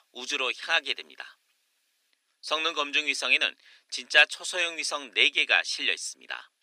우주로 향하게 됩니다. 성능검증위성에는 진짜 초소형위성 4개가 실려 있습니다.